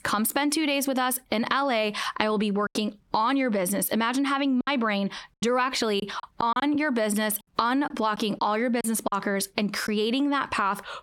Come spend 2 days with us in LA. I will be working on your business. Imagine having my brain directly on your business, unblocking all your business blockers and creating that path